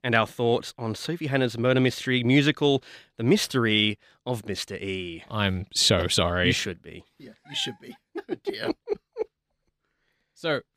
and our thoughts on Sophie Hannah's murder mystery musical, The Mystery of Mr. E. I'm so sorry. You should be. Yeah, you should be. Oh, dear. So,